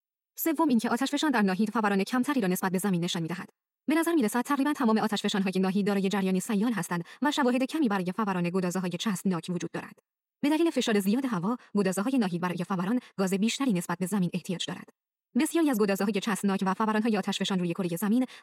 سوم اینکه آتشفشان در ناهید فوران کمتری را نسبت به زمین نشان می دهد. به نظر می تقریبا تمام آتشفشان های ناهید دارای جریانی سیال هستند و شواهد کمی برای فوران گدازه های وجود دارد. به دلیل فشار زیاد هوا، گدازه های ناهید برای فوران گاز بیشتری نسبت به زمین احتیاج دارد. بسیاری از گدازه های چستناک و فوران های آتش فشان روی کره زمین